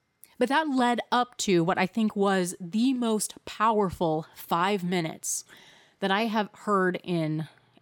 But that led up to what I think was the most powerful five minutes that I have heard in